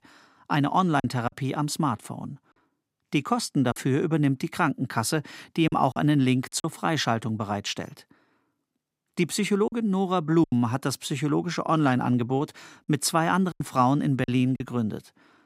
eine Online-Therapie am Smartphone. Die Kosten dafür übernimmt die Krankenkasse, die ihm auch einen Link zur Freischaltung bereitstellt. Die Psychologin Nora Blum hat das psychologische Online-Angebot mit zwei anderen Frauen in Berlin gegründet.